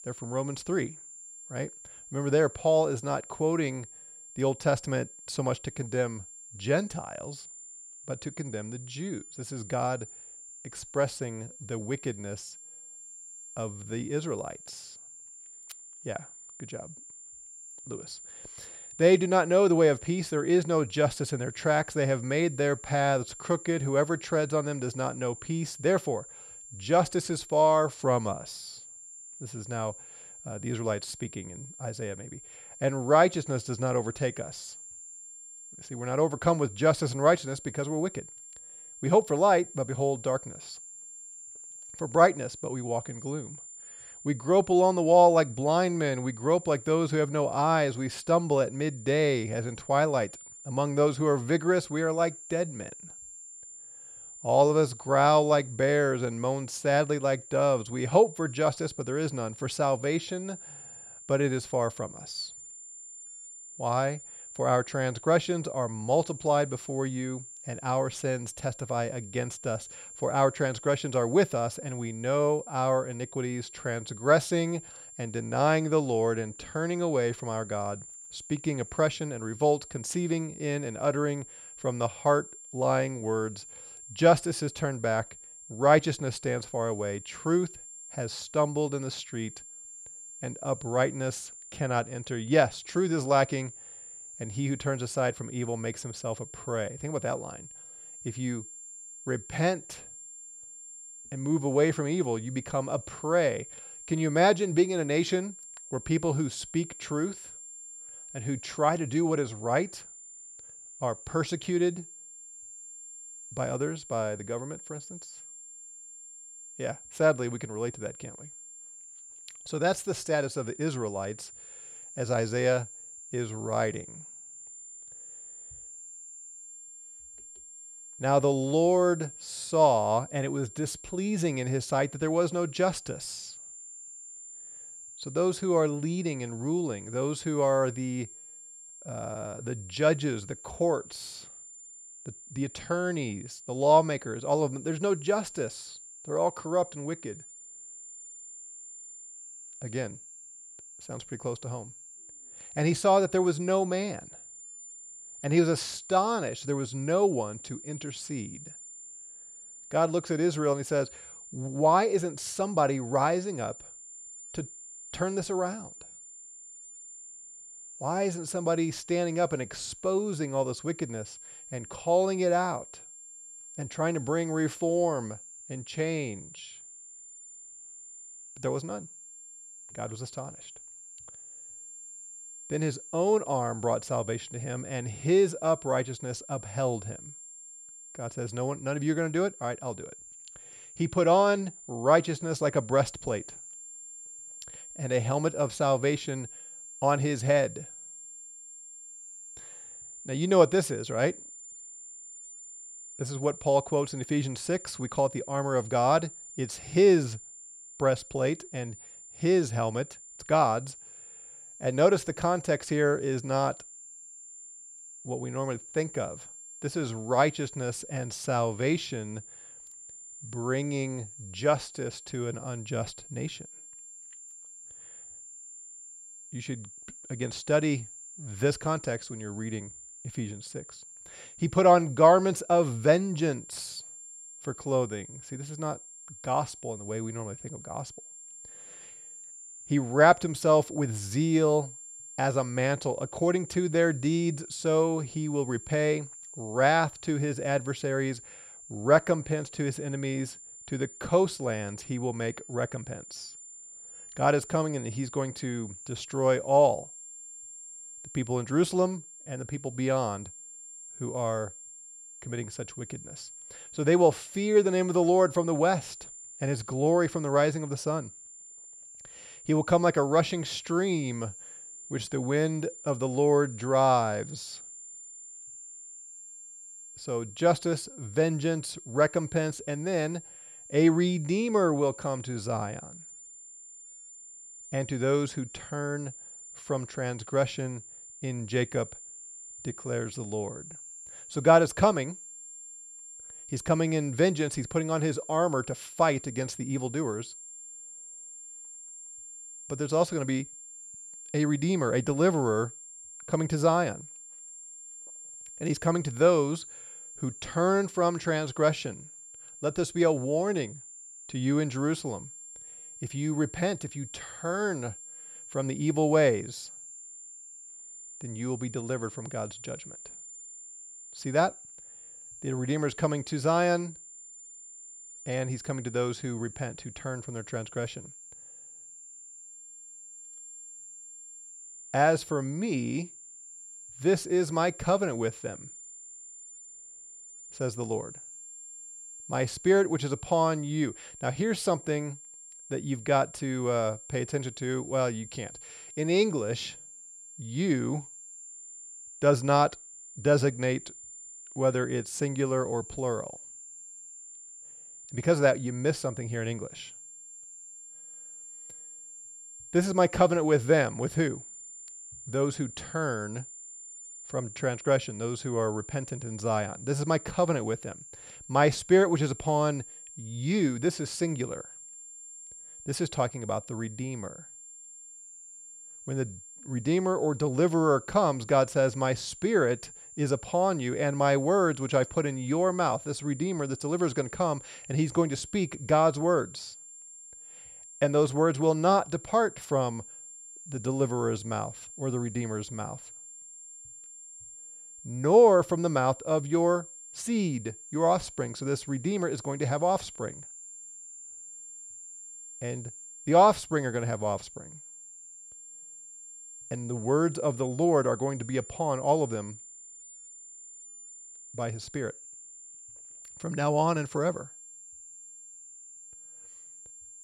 They're from Romans 3, right? Remember, there, Paul is not quoting the Old Testament so much to condemn Gentiles, but to condemn the Jews. This is God expressing the wickedness. Of the Israelites. Yeah, good job, Lewis. They do not know the way of peace. There is no justice in their tracks. They have made their paths crooked. Whoever treads on them does not know peace. Therefore, justice is far from us. This is now uh, the Israelites speaking in Isaiah, maybe. And righteousness does not overtake us. See, we're not overcome with justice and righteousness because we're wicked. We hope for light, but behold, darkness. For brightness, but we walk in gloom. We grope along the wall like blind men. We grope like those who have no eyes. We stumble at midday as in twilight. Among those who are vigorous, we are like dead men. All of us growl like bears and moan sadly like doves. We hope for justice, but there is none. For salvation, but it is far from us. Why? For our transgressions are multiplied before you. And our sins testify against us. For our transgressions are with us, and we know our iniquities, transgressing and denying the Lord, and turning away from our God, speaking oppression and revolt, conceiving in and uttering from the heart lying words. Justice is turned back, righteousness stands far away, truth has stumbled in the street, and uprightness cannot enter. Yes, truth is lacking. And he who turns aside from evil makes himself a prey. Think about that line. If you repent and move away from evil, you become a prey. Can you imagine being in a nation where people who speak truth and who try to do what is right are persecuted by others, by the government, for instance? Yeah, sadly, we can relate to that, can't we? So that's the status of the Israelites as Isaiah is writing now the lord saw and it was displeasing in his sight that there was no justice so those who are leading and ruling those who are the uh, the judges the courts the, the attorneys the lawmakers all of them there's no justice they're all corrupt and wicked again sounds pretty close to home and he saw that there was no man and he was astonished there was no one to intercede god looks at israel and he says why isn't somebody rising up to turn this around why isn't somebody standing up and exposing all this wickedness and calling it out and trying to bring reform and change but there was none god was astonished then his own arm brought salvation to him and his uprighteousness upheld him god says no one none of you are going to do it all right i'll do it he put on righteousness like a breastplate and a helmet of salvation on his head. now you know what this is right this is what paul quotes in ephesians 6 we call it the armor of god it's his breastplate and his helmet it's god's. And notice the context here is not what we normally think of. This is righteousness and salvation bringing justice to an unjust nation. You should, again, study this context when you're reading Ephesians 6. He put on garments of vengeance for clothing. See, this is not gospel in the way we normally think of gospel. He wrapped himself with zeal as a mantle. According to their deeds, so he will repay wrath to his adversaries, recompense to his enemies, to the coastlands he will make recompense. God is coming and he's going to destroy all the people in Jerusalem and the people beyond who are committing such wickedness. So they will fear the name of the Lord from the west and his glory from the rising of the sun. He will come like a rushing stream which the wind of the Lord drives. So, justice, vengeance, recompense, and then a redeemer will come to Zion. And to those who turn from transgression in Jacob, declares the Lord. So, God is coming. He's coming in vengeance, he's putting on his armor to fight against the evildoers. But there's also going to be a Redeemer, a Deliverer coming to Zion. And he's coming to those who turn from transgression. Let this be a warning to you in Jerusalem. If you repent, if you turn from the evil ways, then you will be delivered from God's judgment. See that? The Redeemer is coming to Zion, and he's coming to those who repent, who turn from their transgression. As for me, this is my covenant with them, says the Lord. My spirit which is upon you. Now, here's something that you've got to uh, pay attention to. Well, you can't. In English, you does not designate whether it's singular or plural. And because of that, you miss something here in English. This is my covenant with them. With who? those who turn from transgression those who are repentant in zion this is my covenant with them my spirit which is upon you this is singular this is talking about the redeemer when the redeemer or deliverer comes god says my spirit is upon you and my words which i've put in your mouth this redeemer this deliverer is going to come and he's going to speak god's words and those words will not depart from the deliverer's mouth or the redeemer's mouth, nor from the mouth of your seed, your offspring. So, this redeemer is going to have offspring, and the offspring are going to have offspring. And the words of the Lord are going to be upon all of them by his spirit from now on and forever.